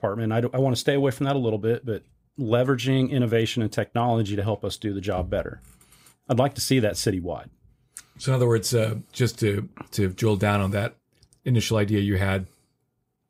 And I, do, I want to stay away from that a little bit, but leveraging innovation and technology to help us do the job better i'd like to see that citywide so in other words uh just to to drill down on that initial idea you had